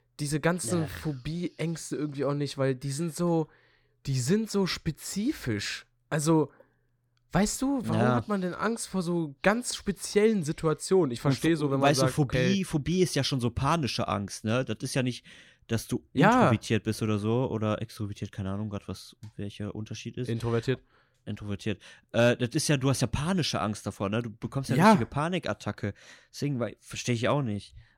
diese ganzen ne. phobie ängste irgendwie auch nicht, weil die sind so. Die sind so spezifisch. Also weißt du, warum ja. hat man denn Angst vor so ganz speziellen Situationen? Ich verstehe Und so, wenn weißt man du, sagt, Phobie, okay. Phobie ist ja schon so panische Angst. Ne, das ist ja nicht, dass du ja. introvertiert bist oder so oder extrovertiert. Keine Ahnung, Gott, was welcher Unterschied ist. Introvertiert. Introvertiert. Äh, das ist ja, du hast ja panische Angst davor. ne? Du bekommst ja eine ja. Panikattacke. Deswegen verstehe ich auch nicht.